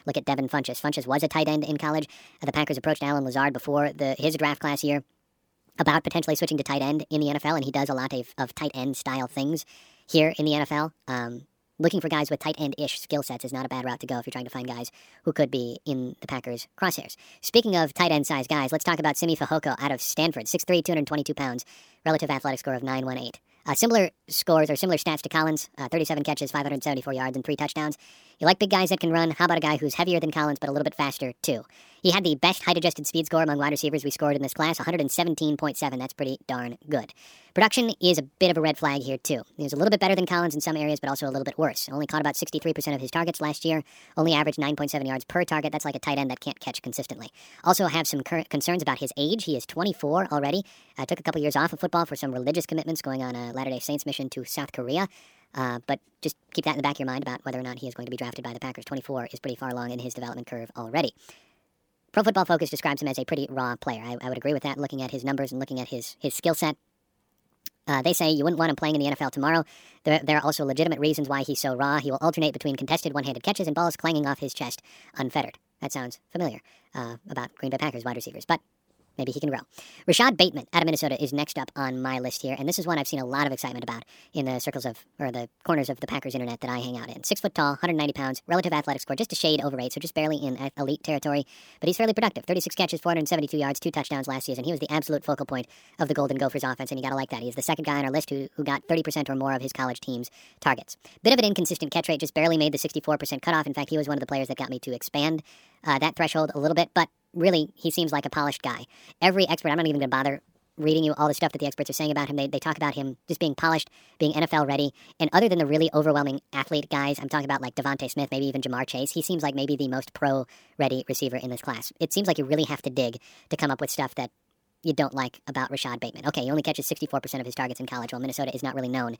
Look at Devin Funches. Funches was a tight end in college. Uh, the Packers approached Alan Lazard before the, his draft class year. About potentially switching to tight end in the NFL, and he does a lot of, of tight end style things here in the NFL. Um, looking for guys with tight end ish skill sets is not a bad route to go if you're trying to find guys who could be in the Packers' crosshairs. Speaking of tight end size guys, let's talk about Simi Fajoko out of Stanford, six three, two hundred twenty two pounds, relative athletic score of nine one eight. A similar. Scores or similar stats to Collins: uh, 37 catches, 574 yards, and three touchdowns. You like big guys that can run? How about a guy who's heavier than Collins but a little bit faster too? He had the best height-adjusted speed score among wide receivers we scored in this class: 117.7. That's pretty darn good. Production is a bit of a red flag here too. He was a little bit better than Collins in some areas, but also a little bit worse. Only caught about 63% of his targets last year. Only averaged 9.7 yards per target. That's like a tight end that can't catch consistently. Also, have some cur- concerns about his age. He is 24 already. Uh, took a couple years off of football for some religious commitments, going on a Latter day Saints mission to South Korea. Uh, but just keep that in the back of your mind about whether or not he is going to be drafted by the Packers. 24 is pretty far along in his development curve already. Pro Football Focus describes him as a pretty raw player. I, I would agree with that looking at his numbers and looking at his, his skill set. Uh, they say you wouldn't want him playing in the NFL tomorrow. There there are also legitimate reasons why he's so raw. He will alternate between contested one handed catches and balls clanging off his chest unfettered. That sounds familiar uh, about Green Bay Packers' wide receivers, but maybe he can grow. Rashad Bateman out of Minnesota is next up on my list here. And this is one I've seen a lot of excitement about in the circles of, or the corners of the Packers internet that I hang out in. Six foot tall, 190 pounds, relative athletic score, just a shade over eight. So just barely in elite territory. But he's fairly productive. 36 catches, 472 yards, two touchdowns last season. He was the absolute focal point. Of the Golden Gophers offense, and you got to like that. He's the second guy on our list who who got 30% or more of his college team's targets. Bit of an inconsistent catch rate; just barely made the 64% cutoff. In fact, he was one of the players that got me to expand uh, that threshold a little bit. But really, he seems like a polished guy. Every expert, I'm not even going to bother reading you all the stuff that the experts are saying about him. They they talk about him just being polished, being NFL ready. And other than the really overwhelming athlete guys, I'm talking about like Devontae Smith, maybe even Jamar Chase, he seems like maybe the most pro ready receiver in this class. It seems like you really have to dig to come up with stuff that you don't like about Rashad Bateman. Okay, he only catches 64% of his targets in college, while Minnesota is not really known